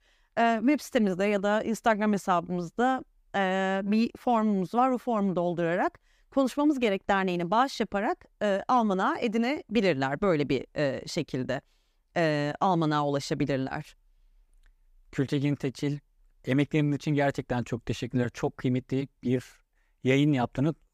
Web sitemizde ya da Instagram hesabımızda e, bir formumuz var. Bu formu doldurarak Konuşmamız Gerek Derneği'ne bağış yaparak e, Alman'a edinebilirler. Böyle bir e, şekilde e, Alman'a ulaşabilirler. Kültegin Teçil, emekleriniz için gerçekten çok teşekkürler. Çok kıymetli bir yayın yaptınız.